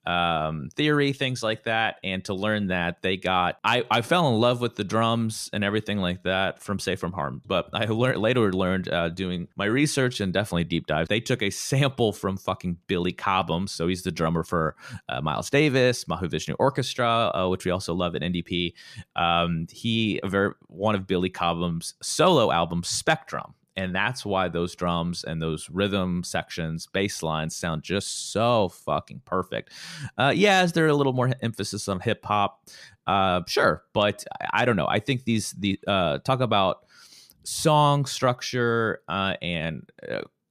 um, theory, things like that, and to learn that they got I, I fell in love with the drums and everything like that from "Safe from Harm." But I learned later learned uh, doing my research and definitely deep dive. They took a sample from fucking Billy Cobham, so he's the drummer for uh, Miles Davis, Mahavishnu Orchestra, uh, which we also love at NDP. Um, he, a very, one of Billy Cobham's solo albums, Spectrum. And that's why those drums and those rhythm sections, bass lines sound just so fucking perfect. Uh, yeah, is there a little more emphasis on hip hop? Uh, sure, but I, I don't know. I think these the uh, talk about song structure uh, and